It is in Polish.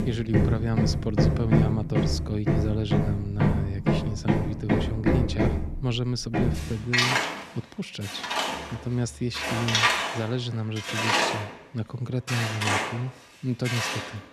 Jeżeli uprawiamy sport zupełnie amatorsko i nie zależy nam na jakichś niesamowitych osiągnięciach, możemy sobie wtedy odpuszczać. Natomiast jeśli zależy nam rzeczywiście na konkretnym wyniku, no to niestety